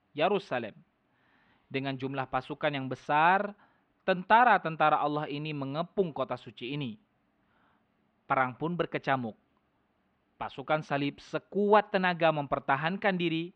Yerusalem dengan jumlah pasukan yang besar. Tentara-tentara Allah ini mengepung kota suci ini. Perang pun berkecamuk. Pasukan Salib sekuat tenaga mempertahankan diri.